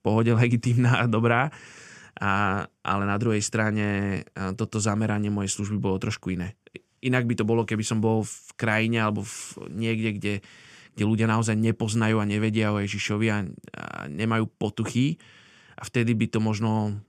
pohode legitimná a dobrá, a, ale na druhej strane toto zameranie mojej služby bolo trošku iné. Inak by to bolo, keby som bol v krajine alebo v niekde, kde kde ľudia naozaj nepoznajú a nevedia o Ježišovi a nemajú potuchy. A vtedy by to možno,